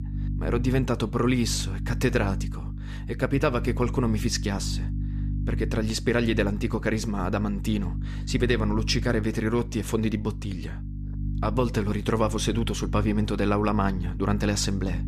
Ma ero diventato prolisso e cattedratico e capitava che qualcuno mi fischiasse, perché tra gli spiragli dell'antico carisma adamantino si vedevano luccicare vetri rotti e fondi di bottiglia. A volte lo ritrovavo seduto sul pavimento dell'aula magna durante le assemblee,